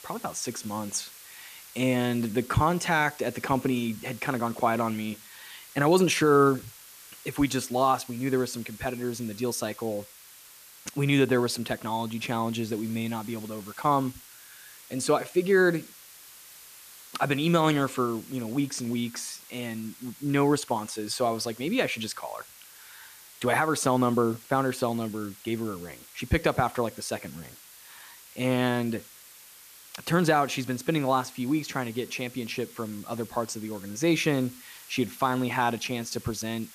probably about 6 months and the contact at the company had kind of gone quiet on me and I wasn't sure if we just lost we knew there were some competitors in the deal cycle we knew that there were some technology challenges that we may not be able to overcome and so I figured I've been emailing her for you know weeks and weeks and no responses so I was like maybe I should just call her do I have her cell number? Found her cell number, gave her a ring. She picked up after like the second ring. And it turns out she's been spending the last few weeks trying to get championship from other parts of the organization. She had finally had a chance to present